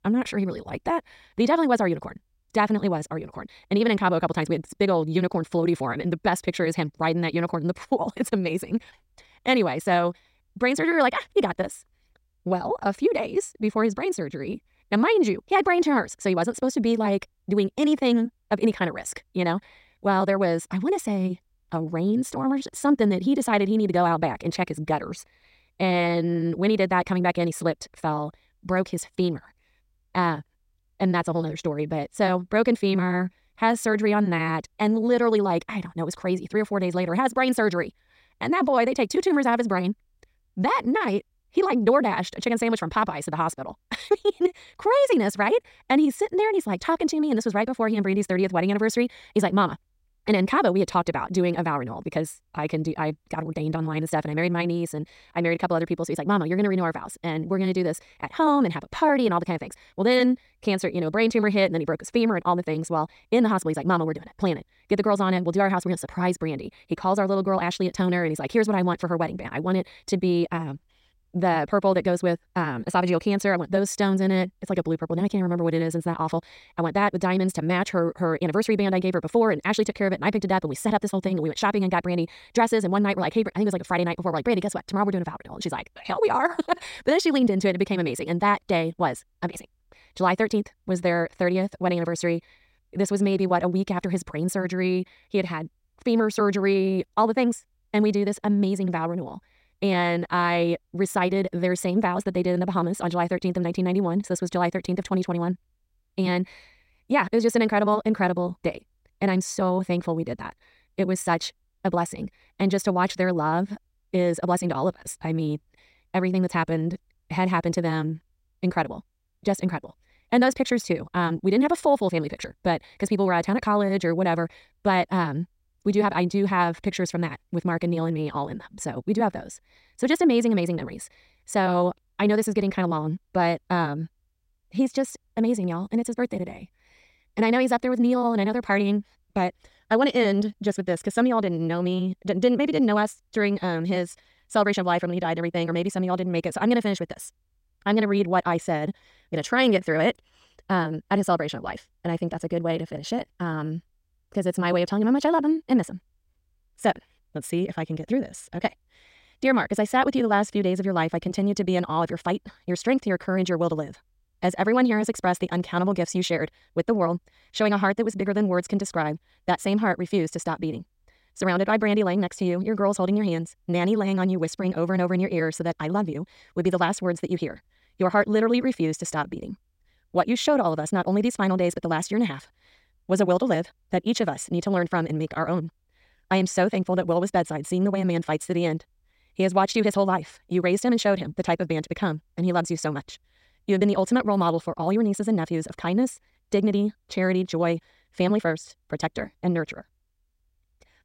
I'm not sure he really liked that, but he definitely was our unicorn definitely was our unicorn. And even in Cabo a couple times we had this big old unicorn floaty for him and the best picture is him riding that unicorn in the pool. It's amazing. Anyway, so brain surgery we are like, ah, you got this. Well, a few days before his brain surgery, now mind you, he had brain tumors, so he wasn't supposed to be like doing anything of any kind of risk, you know? Well, there was, I wanna say a rainstorm or something that he decided he needed to go out back and check his gutters. And when he did that, coming back in, he slipped, fell, broke his femur. Uh, and that's a whole other story. But so, broken femur, has surgery on that, and literally, like, I don't know, it was crazy. Three or four days later, has brain surgery. And that boy, they take two tumors out of his brain that night. He like door dashed a chicken sandwich from Popeyes to the hospital. I mean, craziness, right? And he's sitting there and he's like talking to me. And this was right before he and Brandy's 30th wedding anniversary. He's like, Mama. And in Cabo, we had talked about doing a vow renewal because I can do, I got ordained online and stuff. And I married my niece and I married a couple other people. So he's like, Mama, you're going to renew our vows and we're going to do this at home and have a party and all the kind of things. Well, then. Cancer, you know, a brain tumor hit, and then he broke his femur and all the things. While well, in the hospital, he's like, Mama, we're doing it. Plan it. Get the girls on it. We'll do our house. We're going to surprise Brandy. He calls our little girl, Ashley, at Toner, and he's like, Here's what I want for her wedding band. I want it to be um, the purple that goes with um, esophageal cancer. I want those stones in it. It's like a blue purple. Now I can't remember what it is. It's that awful. I want that with diamonds to match her her anniversary band I gave her before. And Ashley took care of it and I picked it up and we set up this whole thing and we went shopping and got Brandy dresses. And one night we're like, hey, I think it was like a Friday night before, we're like, Brandy, guess what? Tomorrow we're doing a renewal, And she's like, hell, we are. but then she leaned into it and it became amazing. And that day was amazing. July 13th was their 30th wedding anniversary. This was maybe what a week after his brain surgery. He had had. Femur surgery, all the things. And we do this amazing vow renewal. And I recited their same vows that they did in the Bahamas on July 13th of 1991. So this was July 13th of 2021. And yeah, it was just an incredible, incredible day. And I'm so thankful we did that. It was such a blessing. And just to watch their love is a blessing to all of us. I mean, Everything that's happened had happened to them incredible, just incredible. And those pictures too. um, we didn't have a full full family picture, but because people were out of town at college or whatever, but um we do have I do have pictures from that with Mark and Neil and me all in them, so we do have those so just amazing, amazing memories. So I know this is getting kind of long, but um he's just amazing y'all and it's his birthday today and I know he's up there with Neil and I know they're partying but I want to end just with this because some of y'all didn't know me didn't didn't maybe didn't know us during um his celebration of life or when he died and everything or maybe some of y'all didn't make it so I'm gonna finish with this I'm gonna read what I said I'm gonna try and get through it um at his celebration of life and I think that's a good way to finish it um because it's my way of telling them how much I love them and miss them. So let's see if I can get through this. Okay. Dear Mark, as I sat with you the last few days of your life, I continued to be in awe of your fight, your strength, your courage, your will to live. As everyone here has expressed the uncountable gifts you shared with the world, showing a heart that was bigger than words can describe, that same heart refused to stop beating. Surrounded by Brandy laying next to you, your girls holding your hands. Nanny laying on you, whispering over and over in your ear, so that I love you would be the last words that you hear. Your heart literally refused to stop beating. What you showed all of us, not only these final days, but the last year and a half, was a will to live that each of us need to learn from and make our own. I am so thankful that Will was bedside, seeing the way a man fights to the end. He has watched you his whole life. You raised him and showed him the type of man to become, and he loves you so much. You have been the ultimate role model for all your nieces and nephews of kindness, dignity, charity, joy, family first, protector, and nurturer.